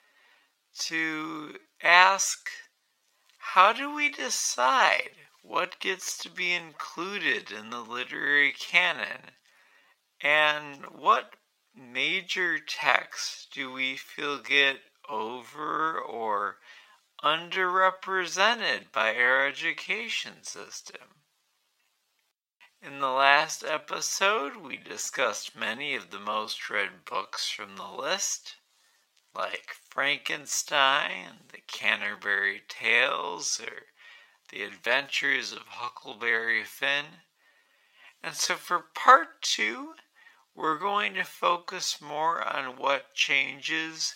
to ask how do we decide what gets to be included in the literary canon, and what major texts do we feel get over or underrepresented by our education system? In the last episode, we discussed many of the most read books from the list, like Frankenstein, The Canterbury Tales, or The Adventures of Huckleberry Finn. And so for part two, we're going to focus more on what changes